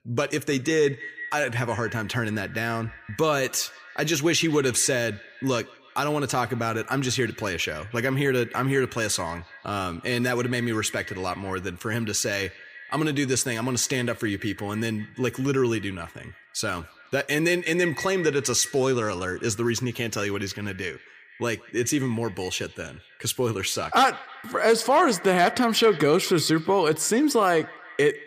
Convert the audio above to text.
but if they did, I'd have a hard time turning that down, but I just wish he would have said, look, I don't want to talk about it. I'm just here to play a show. Like, I'm here to, I'm here to play a song. Um, and that would have made me respect it a lot more than for him to say, I'm going to do this thing. I'm going to stand up for you people and then like literally do nothing. So that, and then, and then claim that it's a spoiler alert is the reason he can't tell you what he's going to do. Like it's even more bullshit then because spoilers suck. Uh, as far as the halftime show goes for the Super Bowl, it seems like it,